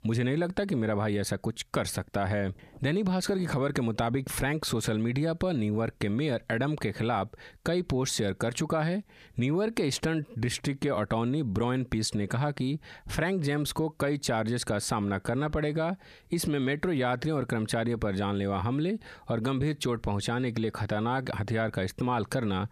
मुझे नहीं लगता कि मेरा भाई ऐसा कुछ कर सकता है दैनिक भास्कर की खबर के मुताबिक फ्रैंक सोशल मीडिया पर न्यूयॉर्क के मेयर एडम के खिलाफ कई पोस्ट शेयर कर चुका है न्यूयॉर्क के ईस्टर्न डिस्ट्रिक्ट के अटॉर्नी ब्रॉयन पीस ने कहा कि फ्रैंक जेम्स को कई चार्जेस का सामना करना पड़ेगा इसमें मेट्रो यात्रियों और कर्मचारियों पर जानलेवा हमले और गंभीर चोट पहुंचाने के लिए खतरनाक हथियार का इस्तेमाल करना